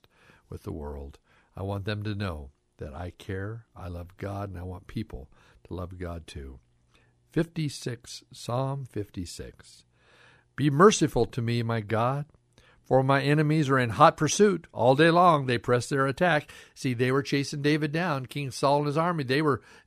with the world i want them to know that i care i love god and i want people to love god too 56 psalm 56 be merciful to me my god for my enemies are in hot pursuit all day long. They press their attack. See, they were chasing David down. King Saul and his army, they were